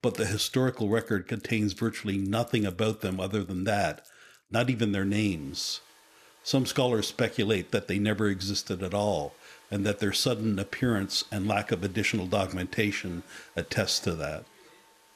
the historical record contains virtually nothing about them other than that, not even their names. Some scholars speculate that they never existed at all, and that their sudden appearance and lack of additional documentation attest to that. 3.